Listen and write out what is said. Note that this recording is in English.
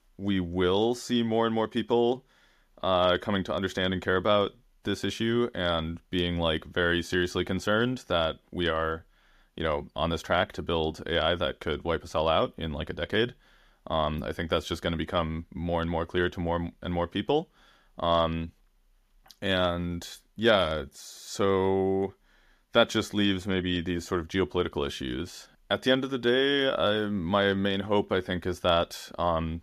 we will see more and more people, uh, coming to understand and care about this issue and being like very seriously concerned that we are you know on this track to build ai that could wipe us all out in like a decade um, i think that's just going to become more and more clear to more and more people um, and yeah so that just leaves maybe these sort of geopolitical issues at the end of the day I, my main hope i think is that um,